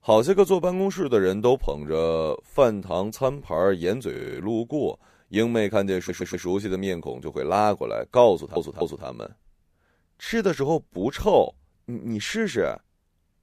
好些个坐办公室的人都捧着饭堂餐盘掩嘴路过，英妹看见熟悉的面孔就会拉过来告诉他们，吃的时候不臭，你你试试